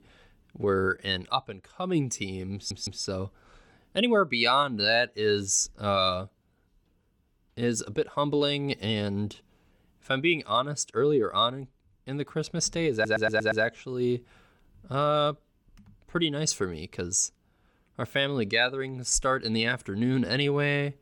were an up and coming team so anywhere beyond that is uh is a bit humbling and if I'm being honest earlier on in the Christmas day is actually uh pretty nice for me because, our family gatherings start in the afternoon anyway,